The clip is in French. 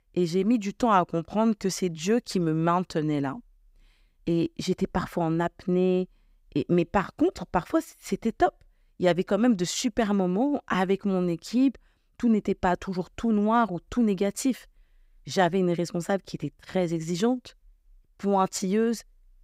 et j'ai mis du temps à comprendre que c'est Dieu qui me maintenait là. Et j'étais parfois en apnée, et... mais par contre parfois c- c'était top. Il y avait quand même de super moments avec mon équipe. Tout n'était pas toujours tout noir ou tout négatif. J'avais une responsable qui était très exigeante, pointilleuse,